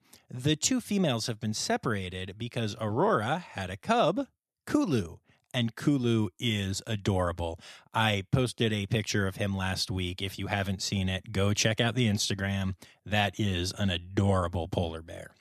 the two females have been separated because Aurora had a cub, Kulu, and Kulu is adorable. I posted a picture of him last week. If you haven't seen it, go check out the Instagram. That is an adorable polar bear.